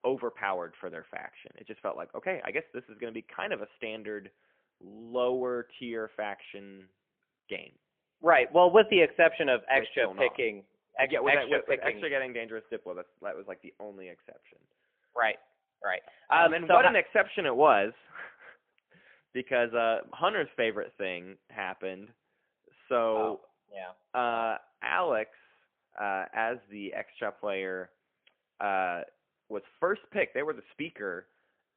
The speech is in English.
overpowered for their faction. It just felt like, okay, I guess this is going to be kind of a standard lower tier faction game. Right. Well, with the exception of with extra, extra picking, ex- yeah, with extra, that, with, picking... With extra getting Dangerous Diplo, that's, that was like the only exception right right um, um and so what ha- an exception it was because uh hunter's favorite thing happened so oh, yeah uh alex uh as the extra player uh was first pick they were the speaker